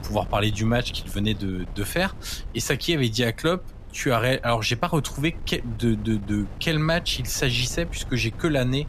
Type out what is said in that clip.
pouvoir parler du match qu'il venait de, de faire. Et Saki avait dit à Klopp, tu as ré- alors j'ai pas retrouvé que- de, de, de quel match il s'agissait puisque j'ai que l'année